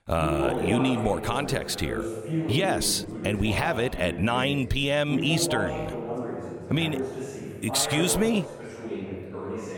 you need more context here. Yes, and we have it at 9 p.m. Eastern. I mean, excuse me?